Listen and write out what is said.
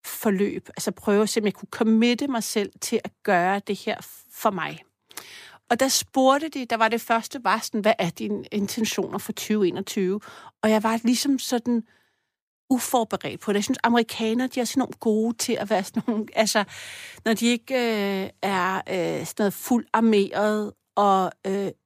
forløb, Altså prøve at se, om jeg kunne committe mig selv til at gøre det her for mig. Og der spurgte de, der var det første, var sådan, hvad er dine intentioner for 2021? Og jeg var ligesom sådan uforberedt på det. Jeg synes, amerikanere de er sådan nogle gode til at være sådan nogle, Altså, når de ikke øh, er øh, sådan noget fuldarmeret og